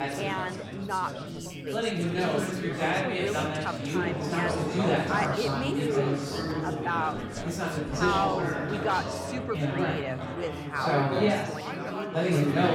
and not be face to face it was a really tough time and i it made me really think about how we got super creative with how we're going to join in community